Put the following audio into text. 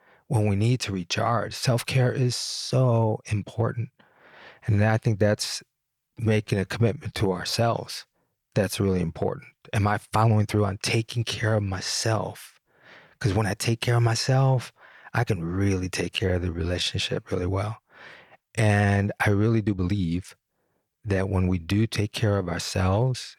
When we need to recharge, self care is so important. And I think that's making a commitment to ourselves. That's really important. Am I following through on taking care of myself? Because when I take care of myself, I can really take care of the relationship really well. And I really do believe that when we do take care of ourselves